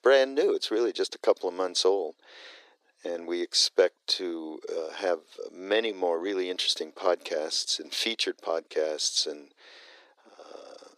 brand new. It's really just a couple of months old, and we expect to uh, have many more really interesting podcasts and featured podcasts and.